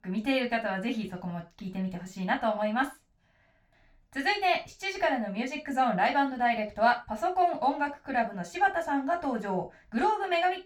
ク」見ている方は是非そこも聞いてみてほしいなと思います続いて7時からの「ミュージックゾーンライブダイレクトは」はパソコン音楽クラブの柴田さんが登場「グローブメガミ